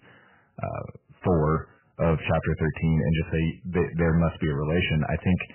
uh, four of chapter thirteen. And just say that there must be a relation. I think